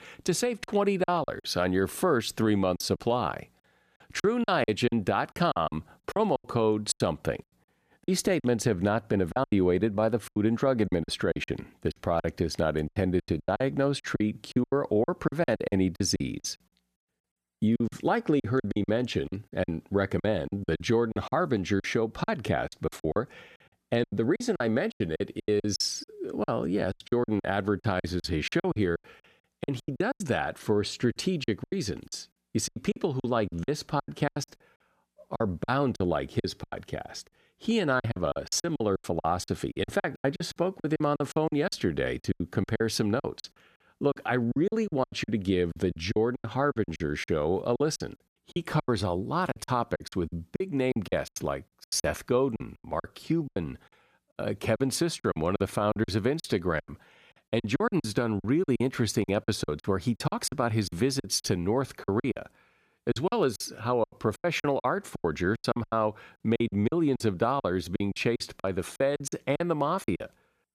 to save $20 on your first three month supply trueniagen.com promo code something these statements have not been evaluated by the food and drug administration this product is not intended to diagnose treat cure or prevent any disease. you've likely heard me mention and recommend the jordan harbinger show podcast before and the reason i mention it is well yes jordan advertises his show here and he does that for strategic reasons. You see, people who like this podcast are bound to like his podcast. He and I have a similar philosophy. In fact, I just spoke with him on the phone yesterday to compare some notes. Look, I really want you to give the Jordan Harbinger Show a listen. He covers a lot of topics with big name guests like Seth Godin, Mark Cuban, uh, Kevin Systrom, one of the founders of Instagram. And Jordan's done really interesting episodes where he talks about his visits to North Korea, as well as how a professional art forger somehow made millions of dollars being chased by the feds and the mafia.